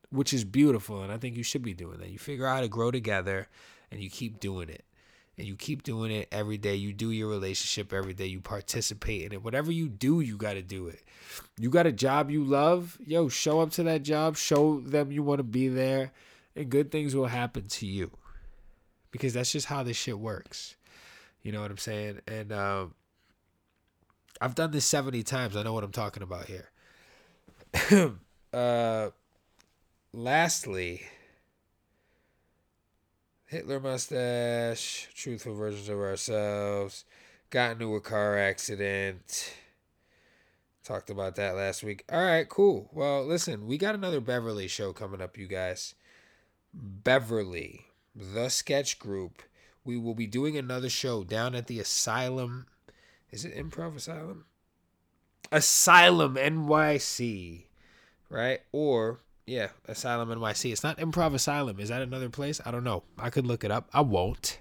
which is beautiful. And I think you should be doing that. You figure out how to grow together and you keep doing it. And you keep doing it every day. You do your relationship every day. You participate in it. Whatever you do, you got to do it. You got a job you love. Yo, show up to that job. Show them you want to be there. And good things will happen to you. Because that's just how this shit works. You know what I'm saying? And um, I've done this 70 times. I know what I'm talking about here. uh, lastly. Hitler mustache, truthful versions of ourselves, got into a car accident. Talked about that last week. All right, cool. Well, listen, we got another Beverly show coming up, you guys. Beverly, the sketch group. We will be doing another show down at the Asylum. Is it Improv Asylum? Asylum NYC, right? Or yeah asylum nyc it's not improv asylum is that another place i don't know i could look it up i won't